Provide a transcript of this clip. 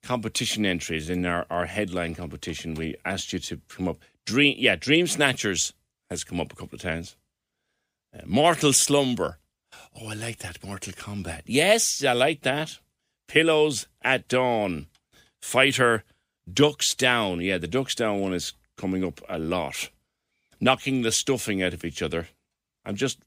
competition entries in our, our headline competition we asked you to come up dream yeah dream snatchers has come up a couple of times uh, mortal slumber oh i like that mortal combat yes i like that pillows at dawn fighter ducks down yeah the ducks down one is coming up a lot knocking the stuffing out of each other i'm just